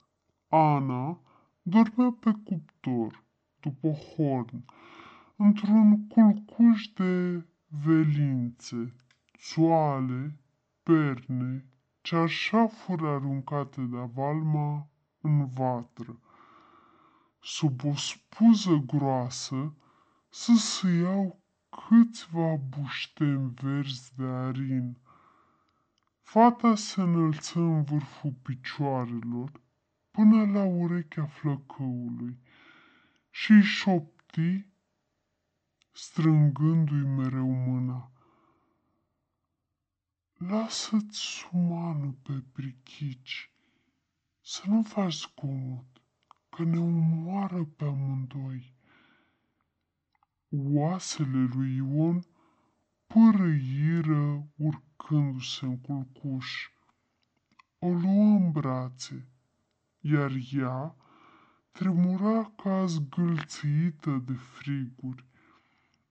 Ana dormea pe cuptor, după horn, într-un culcuș de velințe, țoale perne, ce așa fură aruncate de valma în vatră. Sub o spuză groasă, să se iau câțiva buște în verzi de arin. Fata se înălță în vârful picioarelor, până la urechea flăcăului, și șopti, strângându-i mereu mâna. Lasă-ți sumanul pe prichici, să nu faci zgomot, că ne umoară pe amândoi. Oasele lui Ion părăiră, urcându-se în culcuș. O luă în brațe, iar ea tremura ca zgâlțită de friguri.